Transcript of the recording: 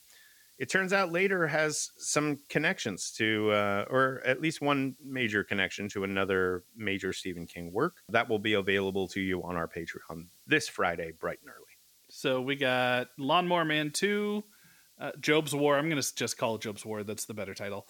it turns out later has some connections to uh, or at least one major connection to another major Stephen King work that will be available to you on our Patreon this Friday, bright and early. So we got Lawnmower Man 2, uh, Job's War. I'm going to just call it Job's War. That's the better title.